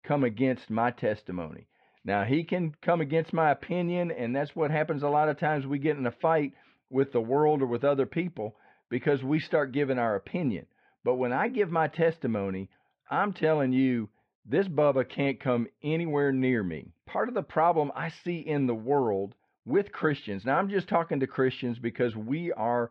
come against my testimony. Now, he can come against my opinion, and that's what happens a lot of times. We get in a fight with the world or with other people because we start giving our opinion. But when I give my testimony, I'm telling you, this Bubba can't come anywhere near me. Part of the problem I see in the world with Christians, now I'm just talking to Christians because we are.